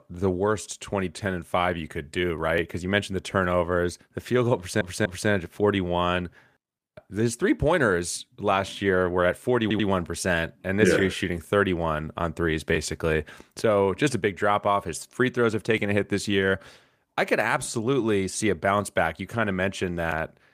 the worst 2010 and five you could do, right? Because you mentioned the turnovers, the field goal percentage of 41. His three pointers last year were at 41%, and this yeah. year he's shooting 31 on threes, basically. So just a big drop off. His free throws have taken a hit this year. I could absolutely see a bounce back. You kind of mentioned that.